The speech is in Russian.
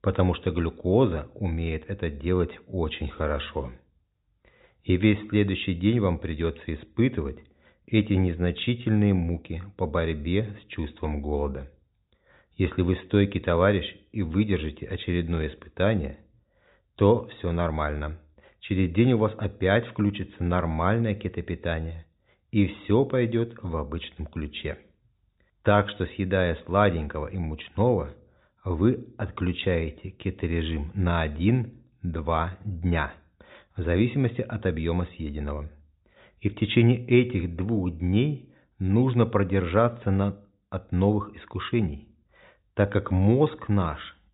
Потому что глюкоза умеет это делать очень хорошо. И весь следующий день вам придется испытывать эти незначительные муки по борьбе с чувством голода. Если вы стойкий товарищ и выдержите очередное испытание, то все нормально. Через день у вас опять включится нормальное кето-питание, и все пойдет в обычном ключе. Так что, съедая сладенького и мучного, вы отключаете кето-режим на 1-2 дня, в зависимости от объема съеденного. И в течение этих двух дней нужно продержаться на, от новых искушений. Так как мозг наш